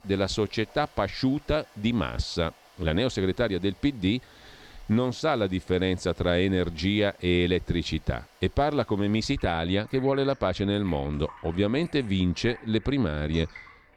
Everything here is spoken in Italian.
della società pasciuta di massa. La neosegretaria del PD. Non sa la differenza tra energia e elettricità e parla come Miss Italia che vuole la pace nel mondo. Ovviamente vince le primarie